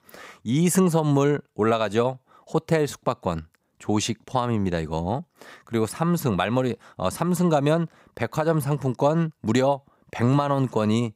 2승 선물 올라가죠. 호텔 숙박권. 조식 포함입니다, 이거. 그리고 삼승, 말머리, 어, 삼승 가면 백화점 상품권 무려 1 0 0만원권이